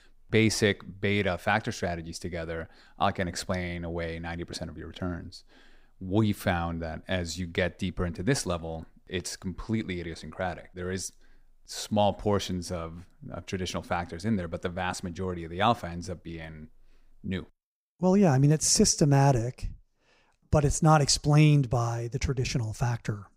basic beta factor strategies together, I can explain away 90% of your returns we found that as you get deeper into this level it's completely idiosyncratic there is small portions of, of traditional factors in there but the vast majority of the alpha ends up being new well yeah i mean it's systematic but it's not explained by the traditional factor